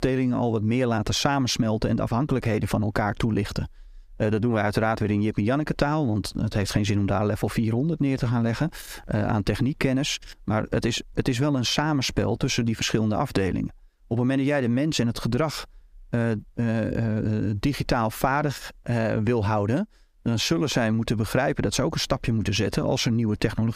al wat meer laten samensmelten en de afhankelijkheden van elkaar toelichten. Uh, dat doen wij we uiteraard weer in jip en janneke taal, want het heeft geen zin om daar level 400 neer te gaan leggen uh, aan techniekkennis. Maar het is, het is wel een samenspel tussen die verschillende afdelingen. Op het moment dat jij de mens en het gedrag uh, uh, uh, digitaal vaardig uh, wil houden. Dan zullen zij moeten begrijpen dat ze ook een stapje moeten zetten als er nieuwe